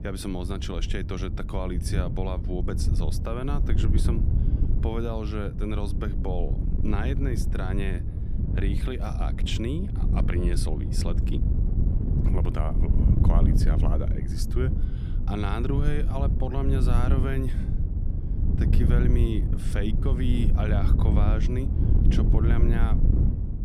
ja by som označil ešte aj to, že tá koalícia bola vôbec zostavená, takže by som povedal, že ten rozbeh bol na jednej strane rýchly a akčný a priniesol výsledky, lebo tá koalícia vláda existuje, a na druhej ale podľa mňa zároveň taký veľmi fejkový a ľahko vážny, čo podľa mňa